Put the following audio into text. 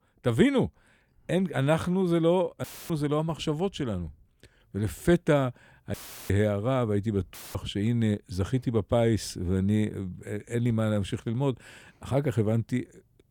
תבינו! אין, אנחנו, זה לא, אנחנו זה לא המחשבות שלנו. ולפתע הייתה הערה והייתי בטוח שהנה זכיתי בפיס ואין לי מה להמשיך ללמוד. אחר כך הבנתי